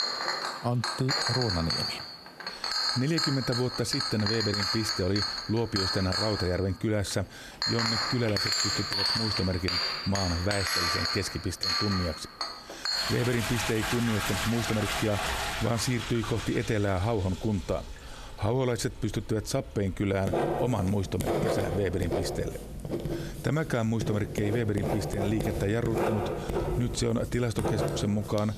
Antti Ruonaniemi. 40 vuotta sitten Weberin piste oli Luopioisten Rautajärven kylässä, jonne kyläläiset pystyttivät muistomerkin maan väestöllisen keskipisteen kunniaksi. Weberin piste ei kunnioittanut muistomerkkiä, vaan siirtyi kohti etelää Hauhon kuntaa. Hauholaiset pystyttivät Sappeen kylään oman muistomerkkinsä Weberin pisteelle. Tämäkään muistomerkki ei Weberin pisteen liikettä jarruttanut. Nyt se on tilastokeskuksen mukaan